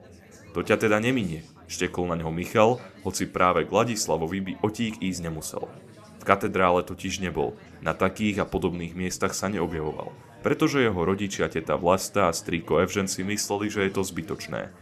To ťa teda neminie, štekol na neho Michal, hoci práve k by otík ísť nemusel. V katedrále totiž nebol, na takých a podobných miestach sa neobjavoval, pretože jeho rodičia teta Vlasta a strýko Evžen si mysleli, že je to zbytočné,